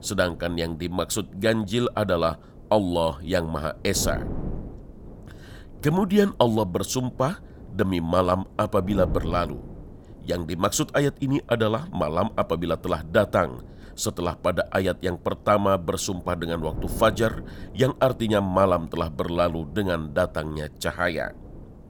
sedangkan yang dimaksud ganjil adalah Allah yang Maha Esa. Kemudian Allah bersumpah demi malam apabila berlalu. Yang dimaksud ayat ini adalah malam apabila telah datang. Setelah pada ayat yang pertama bersumpah dengan waktu fajar, yang artinya malam telah berlalu dengan datangnya cahaya.